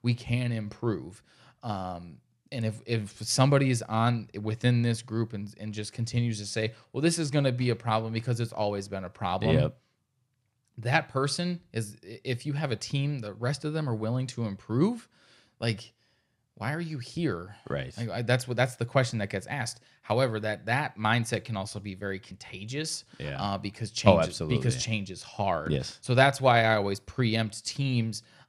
we can improve um and if if somebody is on within this group and and just continues to say well this is going to be a problem because it's always been a problem yep. That person is if you have a team, the rest of them are willing to improve. Like, why are you here? right? Like, that's what that's the question that gets asked. However, that that mindset can also be very contagious, yeah uh, because change oh, absolutely. Is because change yeah. is hard. Yes. so that's why I always preempt teams.